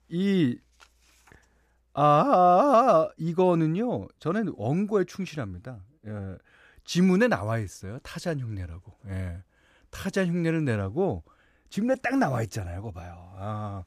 이, 아, 아, 아, 아, 이거는요, 저는 원고에 충실합니다. 예 지문에 나와 있어요. 타잔 흉내라고. 예. 타잔 흉내를 내라고, 지문에 딱 나와 있잖아요. 그거 봐요. 아,